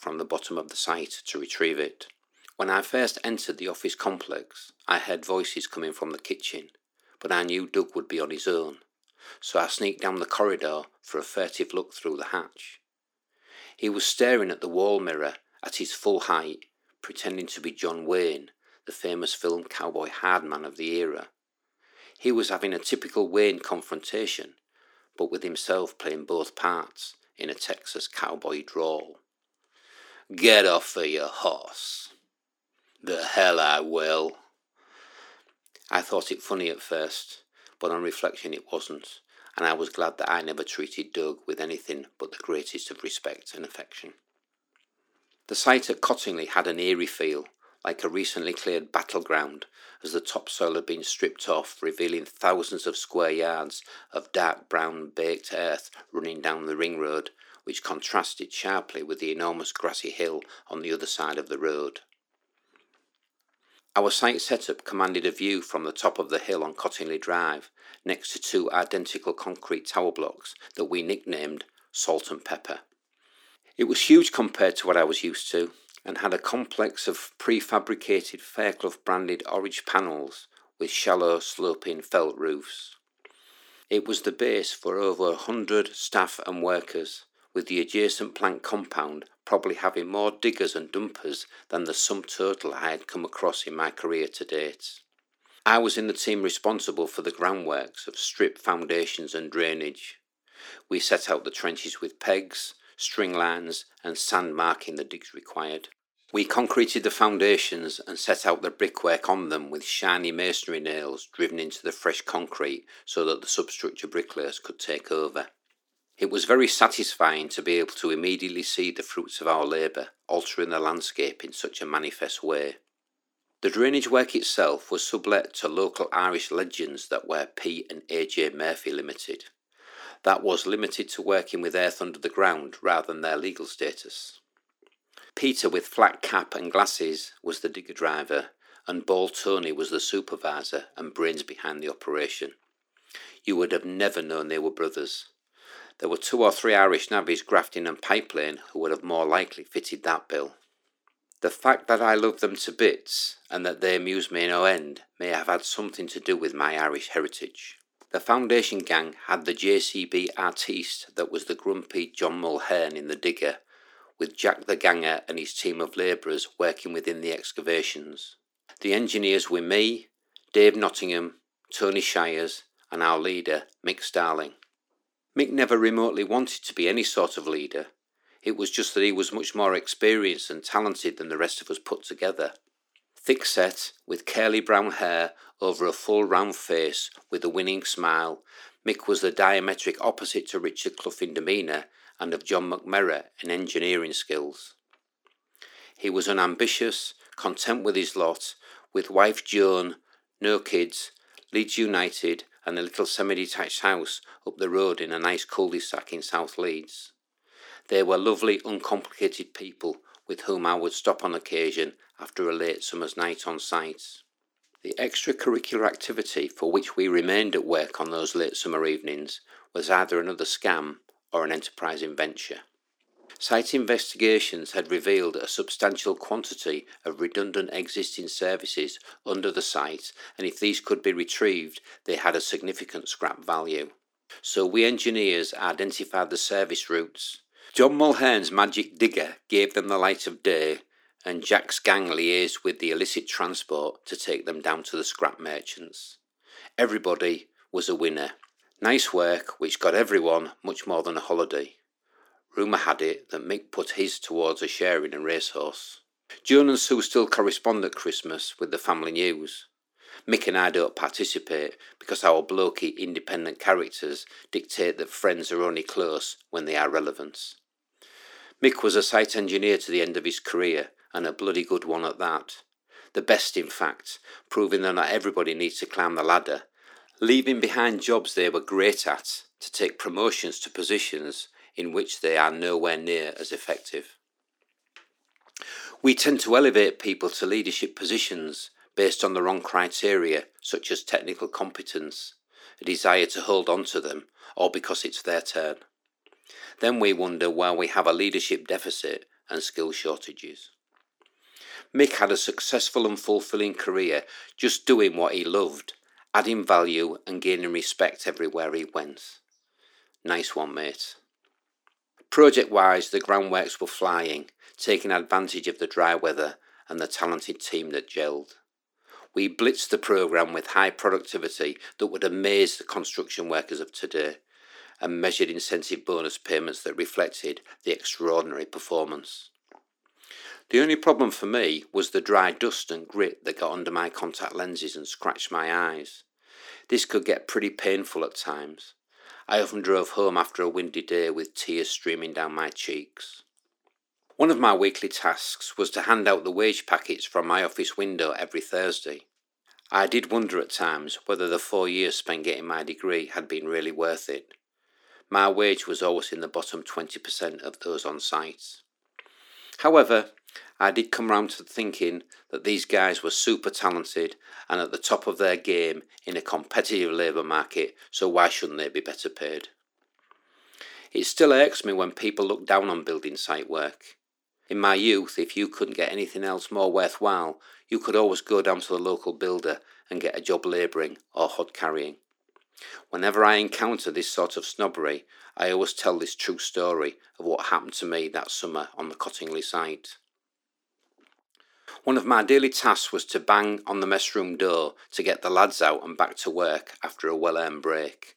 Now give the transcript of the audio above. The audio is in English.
from the bottom of the site to retrieve it. When I first entered the office complex I heard voices coming from the kitchen, but I knew Doug would be on his own, so I sneaked down the corridor for a furtive look through the hatch. He was staring at the wall mirror at his full height, pretending to be John Wayne, the famous film cowboy hardman of the era. He was having a typical Wayne confrontation, but with himself playing both parts in a Texas cowboy drawl. Get off of your horse. The hell I will. I thought it funny at first, but on reflection it wasn't, and I was glad that I never treated Doug with anything but the greatest of respect and affection. The site at Cottingley had an eerie feel, like a recently cleared battleground, as the topsoil had been stripped off, revealing thousands of square yards of dark brown baked earth running down the ring road, which contrasted sharply with the enormous grassy hill on the other side of the road. Our site setup commanded a view from the top of the hill on Cottingley Drive next to two identical concrete tower blocks that we nicknamed Salt and Pepper. It was huge compared to what I was used to and had a complex of prefabricated Fairclough branded orange panels with shallow sloping felt roofs. It was the base for over a hundred staff and workers, with the adjacent plank compound. Probably having more diggers and dumpers than the sum total I had come across in my career to date. I was in the team responsible for the groundworks of strip foundations and drainage. We set out the trenches with pegs, string lines, and sand marking the digs required. We concreted the foundations and set out the brickwork on them with shiny masonry nails driven into the fresh concrete so that the substructure bricklayers could take over. It was very satisfying to be able to immediately see the fruits of our labour altering the landscape in such a manifest way. The drainage work itself was sublet to local Irish legends that were P and AJ Murphy Limited. That was limited to working with earth under the ground rather than their legal status. Peter, with flat cap and glasses, was the digger driver, and Ball Tony was the supervisor and brains behind the operation. You would have never known they were brothers. There were two or three Irish navvies grafting and pipeline who would have more likely fitted that bill. The fact that I love them to bits and that they amuse me no end may have had something to do with my Irish heritage. The foundation gang had the JCB artiste that was the grumpy John Mulhern in the digger, with Jack the ganger and his team of labourers working within the excavations. The engineers were me, Dave Nottingham, Tony Shires, and our leader, Mick Starling. Mick never remotely wanted to be any sort of leader. It was just that he was much more experienced and talented than the rest of us put together. Thick set, with curly brown hair over a full round face with a winning smile, Mick was the diametric opposite to Richard Clough in demeanour and of John McMerror in engineering skills. He was unambitious, content with his lot, with wife Joan, no kids, Leeds United. And the little semi detached house up the road in a nice cul de sac in South Leeds. They were lovely, uncomplicated people with whom I would stop on occasion after a late summer's night on site. The extracurricular activity for which we remained at work on those late summer evenings was either another scam or an enterprising venture. Site investigations had revealed a substantial quantity of redundant existing services under the site, and if these could be retrieved, they had a significant scrap value. So we engineers identified the service routes. John Mulhern's magic digger gave them the light of day, and Jack's gangleyers with the illicit transport to take them down to the scrap merchants. Everybody was a winner. nice work, which got everyone much more than a holiday. Rumour had it that Mick put his towards a share in a racehorse. Joan and Sue still correspond at Christmas with the family news. Mick and I don't participate because our blokey independent characters dictate that friends are only close when they are relevant. Mick was a site engineer to the end of his career and a bloody good one at that. The best, in fact, proving that not everybody needs to climb the ladder, leaving behind jobs they were great at to take promotions to positions. In which they are nowhere near as effective. We tend to elevate people to leadership positions based on the wrong criteria, such as technical competence, a desire to hold on to them, or because it's their turn. Then we wonder why we have a leadership deficit and skill shortages. Mick had a successful and fulfilling career just doing what he loved, adding value and gaining respect everywhere he went. Nice one, mate. Project wise, the groundworks were flying, taking advantage of the dry weather and the talented team that gelled. We blitzed the programme with high productivity that would amaze the construction workers of today and measured incentive bonus payments that reflected the extraordinary performance. The only problem for me was the dry dust and grit that got under my contact lenses and scratched my eyes. This could get pretty painful at times. I often drove home after a windy day with tears streaming down my cheeks. One of my weekly tasks was to hand out the wage packets from my office window every Thursday. I did wonder at times whether the four years spent getting my degree had been really worth it. My wage was always in the bottom 20% of those on site. However, I did come round to thinking that these guys were super talented. And at the top of their game in a competitive labour market, so why shouldn't they be better paid? It still irks me when people look down on building site work. In my youth, if you couldn't get anything else more worthwhile, you could always go down to the local builder and get a job labouring or hod carrying. Whenever I encounter this sort of snobbery, I always tell this true story of what happened to me that summer on the Cottingley site. One of my daily tasks was to bang on the messroom door to get the lads out and back to work after a well earned break.